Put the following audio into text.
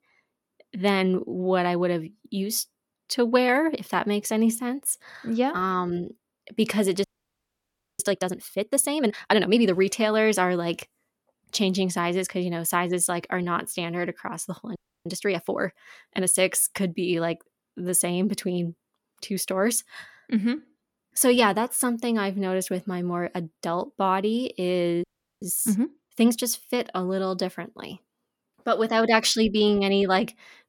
than what I would have used to wear, if that makes any sense. Yeah. Um, because it just like doesn't fit the same. And I don't know, maybe the retailers are like changing sizes because you know, sizes like are not standard across the whole industry. A four and a six could be like the same between two stores. Mm-hmm. So yeah, that's something I've noticed with my more adult body is mm-hmm. things just fit a little differently. But without actually being any like